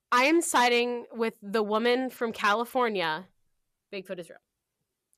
I am siding with the woman from California. Bigfoot is real.